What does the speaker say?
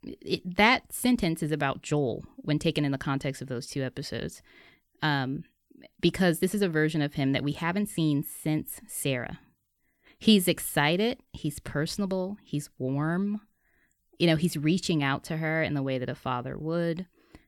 it, that sentence is about Joel when taken in the context of those two episodes. Um because this is a version of him that we haven't seen since Sarah. He's excited, he's personable, he's warm. You know, he's reaching out to her in the way that a father would.